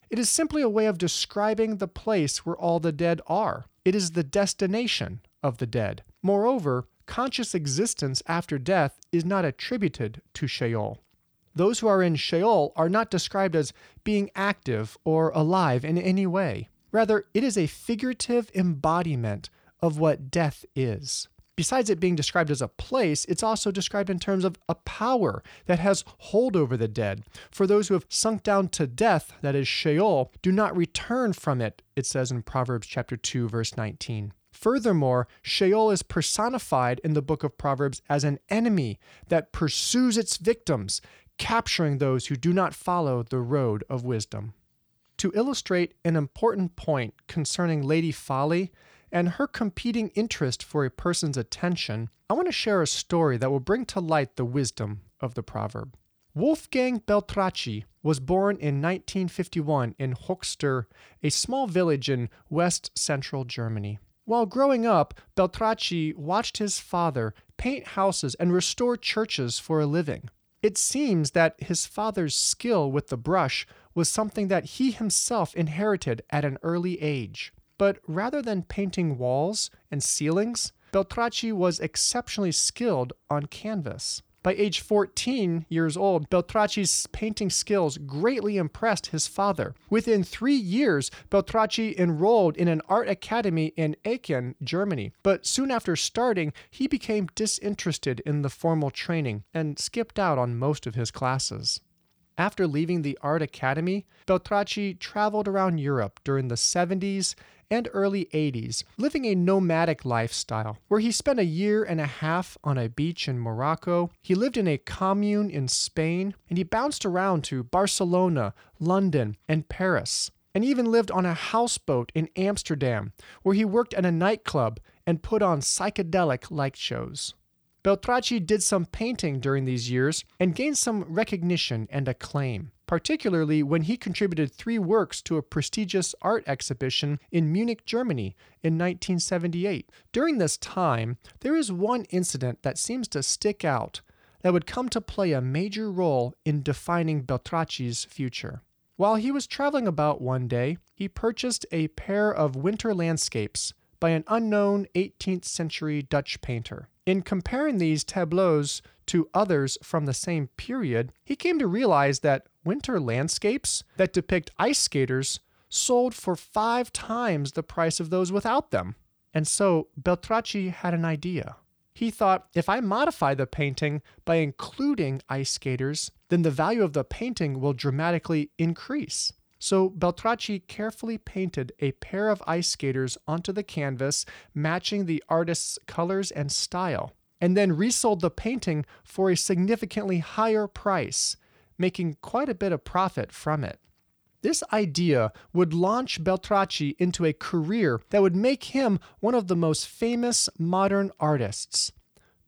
It is simply a way of describing the place where all the dead are, it is the destination of the dead. Moreover, conscious existence after death is not attributed to Sheol. Those who are in Sheol are not described as being active or alive in any way. Rather, it is a figurative embodiment of what death is. Besides it being described as a place, it's also described in terms of a power that has hold over the dead. For those who have sunk down to death that is Sheol, do not return from it, it says in Proverbs chapter 2 verse 19. Furthermore, Sheol is personified in the book of Proverbs as an enemy that pursues its victims capturing those who do not follow the road of wisdom. To illustrate an important point concerning Lady Folly and her competing interest for a person's attention, I want to share a story that will bring to light the wisdom of the proverb. Wolfgang Beltracchi was born in 1951 in Hochster, a small village in West Central Germany. While growing up, Beltracchi watched his father paint houses and restore churches for a living. It seems that his father's skill with the brush was something that he himself inherited at an early age. But rather than painting walls and ceilings, Beltracci was exceptionally skilled on canvas. By age 14 years old, Beltracchi's painting skills greatly impressed his father. Within three years, Beltracci enrolled in an art academy in Aachen, Germany. But soon after starting, he became disinterested in the formal training and skipped out on most of his classes. After leaving the art academy, Beltracci traveled around Europe during the 70s. And early 80s, living a nomadic lifestyle, where he spent a year and a half on a beach in Morocco, he lived in a commune in Spain, and he bounced around to Barcelona, London, and Paris. And even lived on a houseboat in Amsterdam, where he worked at a nightclub and put on psychedelic light shows. Beltrači did some painting during these years and gained some recognition and acclaim, particularly when he contributed 3 works to a prestigious art exhibition in Munich, Germany in 1978. During this time, there is one incident that seems to stick out that would come to play a major role in defining Beltrači's future. While he was traveling about one day, he purchased a pair of winter landscapes by an unknown 18th-century Dutch painter. In comparing these tableaus to others from the same period, he came to realize that winter landscapes that depict ice skaters sold for five times the price of those without them. And so Beltracci had an idea. He thought if I modify the painting by including ice skaters, then the value of the painting will dramatically increase. So, Beltracci carefully painted a pair of ice skaters onto the canvas, matching the artist's colors and style, and then resold the painting for a significantly higher price, making quite a bit of profit from it. This idea would launch Beltracci into a career that would make him one of the most famous modern artists,